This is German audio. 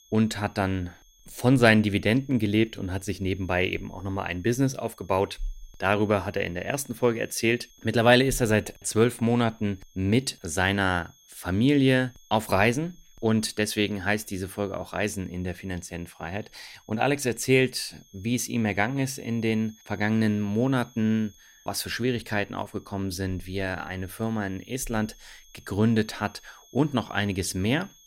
und hat dann von seinen Dividenden gelebt und hat sich nebenbei eben auch noch mal ein Business aufgebaut. Darüber hat er in der ersten Folge erzählt. Mittlerweile ist er seit zwölf Monaten mit seiner Familie auf Reisen und deswegen heißt diese Folge auch Reisen in der finanziellen Freiheit. Und Alex erzählt, wie es ihm ergangen ist in den vergangenen Monaten. Was für Schwierigkeiten aufgekommen sind, wie er eine Firma in Estland gegründet hat und noch einiges mehr.